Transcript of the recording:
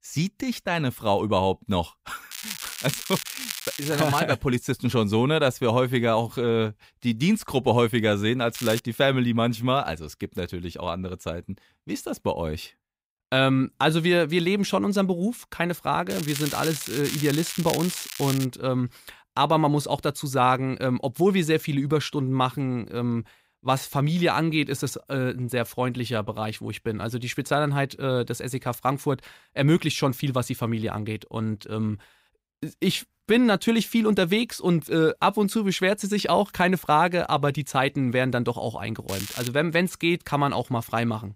Sieht dich deine Frau überhaupt noch? Also ist ja normal bei Polizisten schon so, ne, dass wir häufiger auch äh, die Dienstgruppe häufiger sehen als vielleicht die Family manchmal. Also es gibt natürlich auch andere Zeiten. Wie ist das bei euch? Ähm, also wir wir leben schon unseren Beruf, keine Frage. Wir sind alles äh, Idealisten bei uns. Und ähm, aber man muss auch dazu sagen, ähm, obwohl wir sehr viele Überstunden machen. Ähm, was Familie angeht, ist es äh, ein sehr freundlicher Bereich, wo ich bin. Also die Spezialeinheit äh, des SEK Frankfurt ermöglicht schon viel, was die Familie angeht. Und ähm, ich bin natürlich viel unterwegs und äh, ab und zu beschwert sie sich auch, keine Frage. Aber die Zeiten werden dann doch auch eingeräumt. Also wenn es geht, kann man auch mal frei machen.